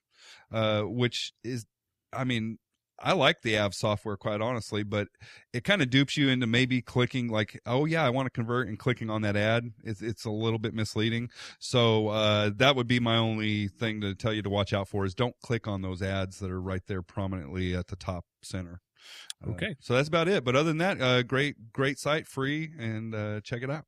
Uh, which is, I mean, I like the AV software quite honestly, but it kind of dupes you into maybe clicking like, oh, yeah, I want to convert and clicking on that ad. It's, it's a little bit misleading. So, uh, that would be my only thing to tell you to watch out for is don't click on those ads that are right there prominently at the top center. Okay. Uh, so that's about it. But other than that, uh, great, great site, free, and, uh, check it out.